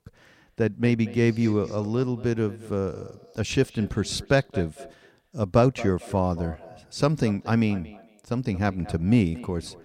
that maybe gave you a, a little bit of uh, a shift in perspective about your father something i mean something happened to me of course